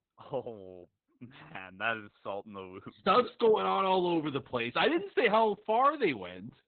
Oh. Man, that is salt in the wound. Stuff's going on all over the place. I didn't say how far they went.